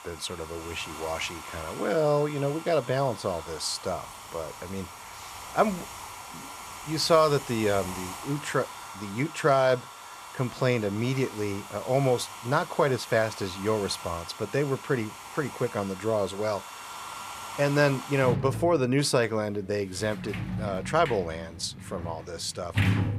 been sort of a wishy-washy kind of well. You know, we got to balance all this stuff, but I mean, I'm. You saw that the um, the Ute U-tri- the tribe. Complained immediately, uh, almost not quite as fast as your response, but they were pretty pretty quick on the draw as well. And then, you know, before the new cycle ended, they exempted uh, tribal lands from all this stuff.